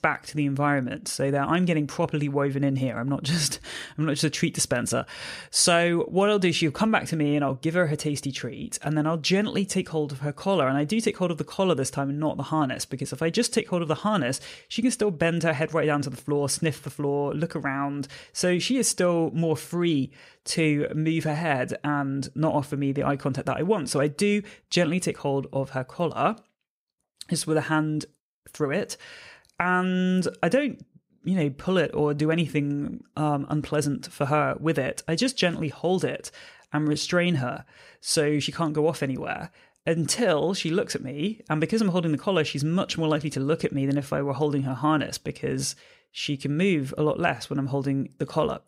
back to the environment so that I'm getting properly woven in here I'm not just I'm not just a treat dispenser so what I'll do she'll come back to me and I'll give her her tasty treat and then I'll gently take hold of her collar and I do take hold of the collar this time and not the harness because if I just take hold of the harness she can still bend her head right down to the floor sniff the floor look around so she is still more free to move her head and not offer me the eye contact that I want so I do gently take hold of her collar just with a hand through it, and I don't, you know, pull it or do anything um, unpleasant for her with it. I just gently hold it and restrain her so she can't go off anywhere. Until she looks at me, and because I'm holding the collar, she's much more likely to look at me than if I were holding her harness because she can move a lot less when I'm holding the collar.